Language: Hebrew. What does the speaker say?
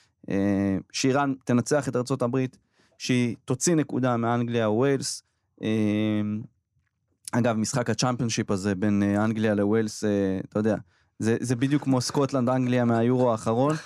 שאיראן תנצח את ארה״ב, שהיא תוציא נקודה מאנגליה וויילס. אגב משחק הצ'אמפיונשיפ הזה בין אנגליה לווילס אתה יודע זה, זה בדיוק כמו סקוטלנד אנגליה מהיורו האחרון